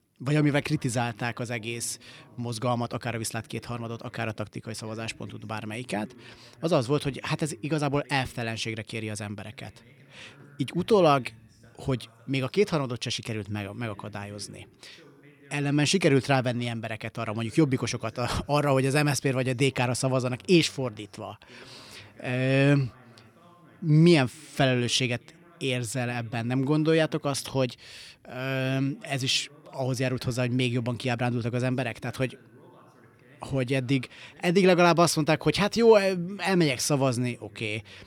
vagy amivel kritizálták az egész mozgalmat, akár a viszlát kétharmadot, akár a taktikai szavazáspontot, bármelyiket, az az volt, hogy hát ez igazából elfelenségre kéri az embereket. Így utólag, hogy még a kétharmadot sem sikerült meg, megakadályozni, Ellenben sikerült rávenni embereket arra, mondjuk jobbikosokat arra, hogy az mszp vagy a DK-ra szavazanak, és fordítva. Ü- milyen felelősséget érzel ebben? Nem gondoljátok azt, hogy ü- ez is ahhoz járult hozzá, hogy még jobban kiábrándultak az emberek? Tehát, hogy, hogy eddig, eddig legalább azt mondták, hogy hát jó, elmegyek szavazni, oké, okay.